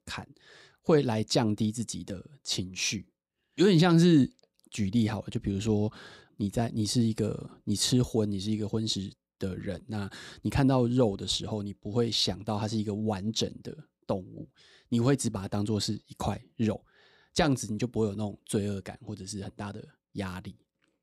看，会来降低自己的情绪，有点像是举例好就比如说你在你是一个你吃荤，你是一个荤食。的人，那你看到肉的时候，你不会想到它是一个完整的动物，你会只把它当做是一块肉，这样子你就不会有那种罪恶感或者是很大的压力